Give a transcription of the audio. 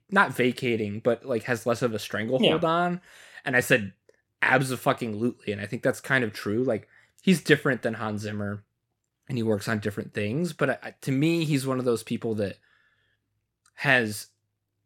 not vacating, but like has less of a stranglehold yeah. on. And I said, abs of fucking lootly. And I think that's kind of true. Like he's different than Hans Zimmer and he works on different things. But uh, to me, he's one of those people that has